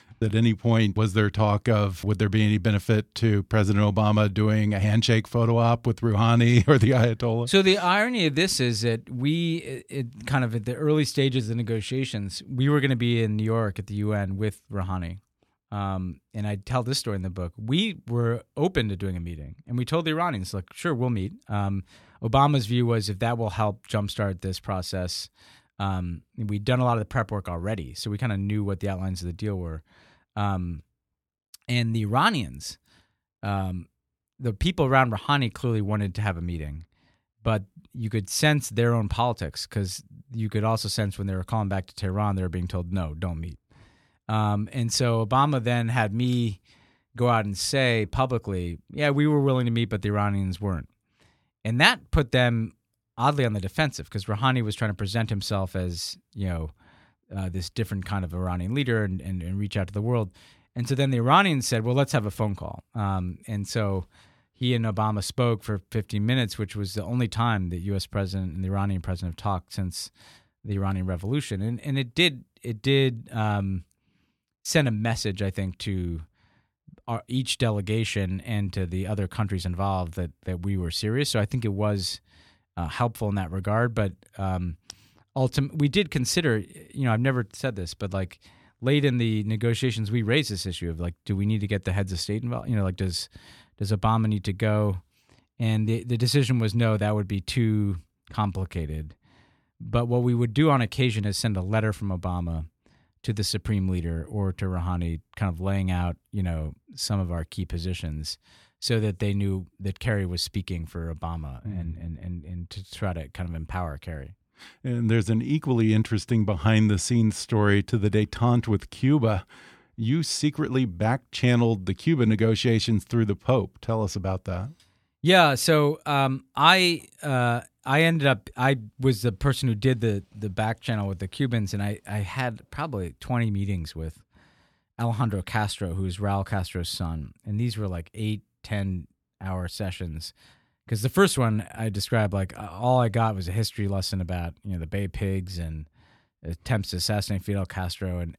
at any point. Was there talk of would there be any benefit to President Obama doing a handshake photo op with Rouhani or the Ayatollah? So the irony of this is that we, it, it kind of, at the early stages of the negotiations, we were going to be in New York at the UN with Rouhani, um, and I tell this story in the book. We were open to doing a meeting, and we told the Iranians, "Look, like, sure, we'll meet." Um, Obama's view was if that will help jumpstart this process. Um, we'd done a lot of the prep work already, so we kind of knew what the outlines of the deal were. Um, and the Iranians, um, the people around Rouhani clearly wanted to have a meeting, but you could sense their own politics because you could also sense when they were calling back to Tehran, they were being told, no, don't meet. Um, and so Obama then had me go out and say publicly, yeah, we were willing to meet, but the Iranians weren't. And that put them. Oddly, on the defensive, because Rouhani was trying to present himself as, you know, uh, this different kind of Iranian leader and, and, and reach out to the world. And so then the Iranians said, "Well, let's have a phone call." Um, and so he and Obama spoke for fifteen minutes, which was the only time the U.S. president and the Iranian president have talked since the Iranian Revolution. And and it did it did um, send a message, I think, to our, each delegation and to the other countries involved that that we were serious. So I think it was. Uh, helpful in that regard, but um, ultimately we did consider. You know, I've never said this, but like late in the negotiations, we raised this issue of like, do we need to get the heads of state involved? You know, like does does Obama need to go? And the the decision was no, that would be too complicated. But what we would do on occasion is send a letter from Obama to the supreme leader or to Rahani kind of laying out you know some of our key positions. So that they knew that Kerry was speaking for Obama, and, and and and to try to kind of empower Kerry. And there's an equally interesting behind-the-scenes story to the detente with Cuba. You secretly back channeled the Cuba negotiations through the Pope. Tell us about that. Yeah. So um, I uh, I ended up I was the person who did the the back channel with the Cubans, and I I had probably 20 meetings with Alejandro Castro, who is Raul Castro's son, and these were like eight. Ten-hour sessions, because the first one I described, like all I got was a history lesson about you know the Bay Pigs and attempts to assassinate Fidel Castro, and